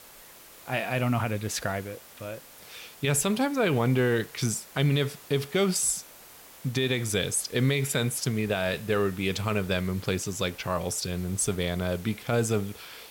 I, I don't know how to describe it, but yeah, sometimes I wonder because I mean if if ghosts did exist, it makes sense to me that there would be a ton of them in places like Charleston and Savannah because of